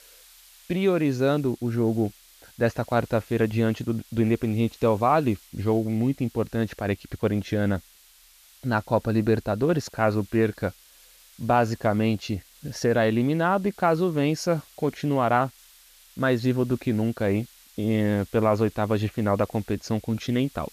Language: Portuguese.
priorizando o jogo desta quarta-feira diante do, do Independiente Del Vale, jogo muito importante para a equipe corintiana na Copa Libertadores. Caso perca, basicamente será eliminado, e caso vença, continuará mais vivo do que nunca aí eh, pelas oitavas de final da competição continental.